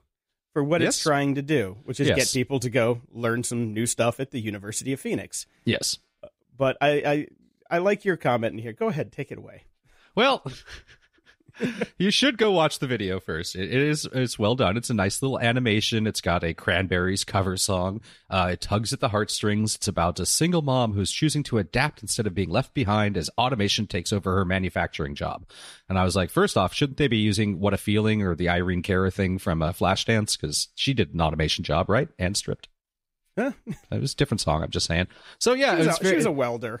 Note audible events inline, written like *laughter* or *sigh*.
for what yes. it's trying to do, which is yes. get people to go learn some new stuff at the University of Phoenix. Yes, but I, I, I like your comment in here. Go ahead, take it away. Well. *laughs* *laughs* you should go watch the video first. It is it's well done. It's a nice little animation. It's got a Cranberries cover song. Uh, it tugs at the heartstrings. It's about a single mom who's choosing to adapt instead of being left behind as automation takes over her manufacturing job. And I was like, first off, shouldn't they be using "What a Feeling" or the Irene Cara thing from a Flashdance? Because she did an automation job, right? And stripped. Huh? *laughs* it was a different song. I'm just saying. So yeah, she's was was a, she a welder.